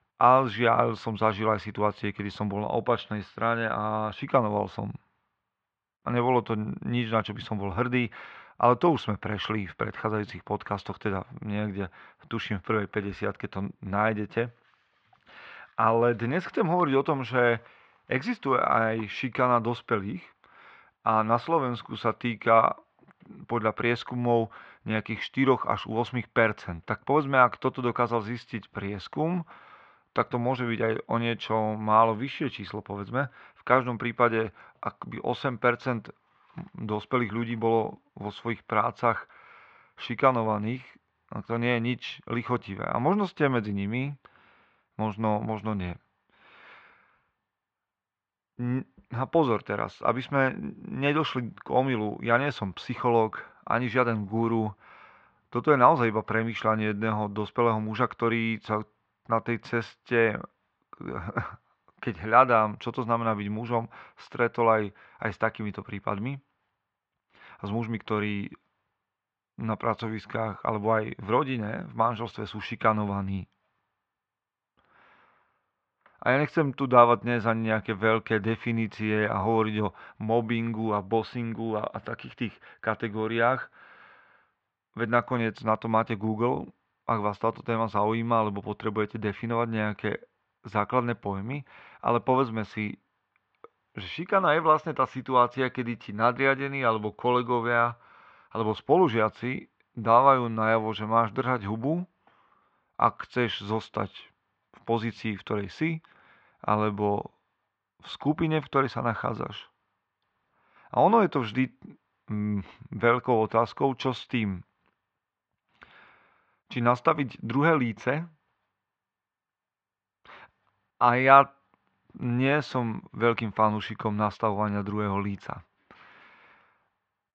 a žiaľ som zažil aj situácie, kedy som bol na opačnej strane a šikanoval som. A nebolo to nič, na čo by som bol hrdý. Ale to už sme prešli v predchádzajúcich podcastoch, teda niekde, tuším, v prvej 50, keď to nájdete. Ale dnes chcem hovoriť o tom, že existuje aj šikana dospelých a na Slovensku sa týka podľa prieskumov nejakých 4 až 8 Tak povedzme, ak toto dokázal zistiť prieskum, tak to môže byť aj o niečo málo vyššie číslo, povedzme. V každom prípade, ak by 8 dospelých ľudí bolo vo svojich prácach šikanovaných, a to nie je nič lichotivé. A možno ste medzi nimi, možno, možno nie. A pozor teraz, aby sme nedošli k omilu, ja nie som psychológ, ani žiaden guru. Toto je naozaj iba premýšľanie jedného dospelého muža, ktorý sa na tej ceste keď hľadám, čo to znamená byť mužom, stretol aj, aj s takýmito prípadmi. A s mužmi, ktorí na pracoviskách alebo aj v rodine, v manželstve sú šikanovaní. A ja nechcem tu dávať dnes nejaké veľké definície a hovoriť o mobbingu a bossingu a, a takých tých kategóriách. Veď nakoniec na to máte Google, ak vás táto téma zaujíma, alebo potrebujete definovať nejaké Základné pojmy, ale povedzme si, že šikana je vlastne tá situácia, kedy ti nadriadení alebo kolegovia alebo spolužiaci dávajú najavo, že máš drhať hubu a chceš zostať v pozícii, v ktorej si, alebo v skupine, v ktorej sa nachádzaš. A ono je to vždy mm, veľkou otázkou, čo s tým. Či nastaviť druhé líce a ja nie som veľkým fanúšikom nastavovania druhého líca.